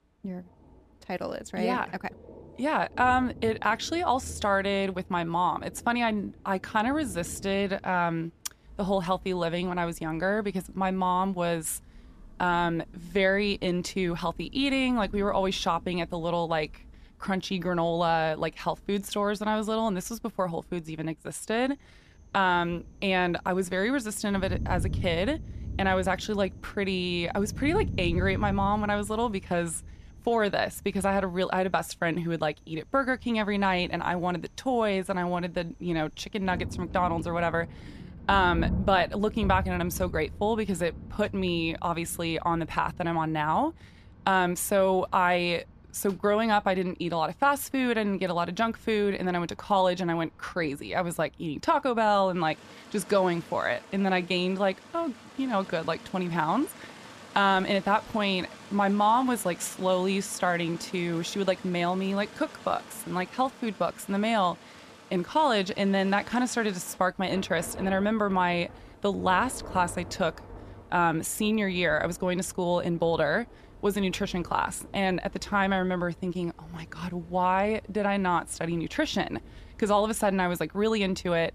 your title is, right? Yeah. Okay. Yeah. Um, it actually all started with my mom. It's funny. I, I kind of resisted, um, the whole healthy living when i was younger because my mom was um, very into healthy eating like we were always shopping at the little like crunchy granola like health food stores when i was little and this was before whole foods even existed um, and i was very resistant of it as a kid and i was actually like pretty i was pretty like angry at my mom when i was little because for this because i had a real i had a best friend who would like eat at burger king every night and i wanted the toys and i wanted the you know chicken nuggets from mcdonald's or whatever um, but looking back on it, I'm so grateful because it put me obviously on the path that I'm on now. Um, so I so growing up, I didn't eat a lot of fast food, I didn't get a lot of junk food, and then I went to college and I went crazy. I was like eating Taco Bell and like just going for it. And then I gained like, oh, you know, good, like 20 pounds. Um, and at that point, my mom was like slowly starting to she would like mail me like cookbooks and like health food books in the mail in college and then that kind of started to spark my interest and then i remember my the last class i took um, senior year i was going to school in boulder was a nutrition class and at the time i remember thinking oh my god why did i not study nutrition because all of a sudden i was like really into it